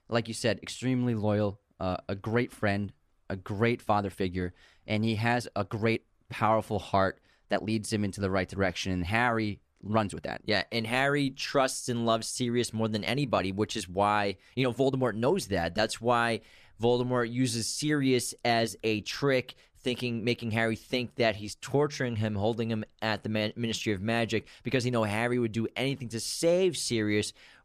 like you said, extremely loyal, uh, a great friend, a great father figure, and he has a great, powerful heart that leads him into the right direction. And Harry runs with that. Yeah. And Harry trusts and loves Sirius more than anybody, which is why, you know, Voldemort knows that. That's why Voldemort uses Sirius as a trick thinking making harry think that he's torturing him holding him at the ma- ministry of magic because he know harry would do anything to save sirius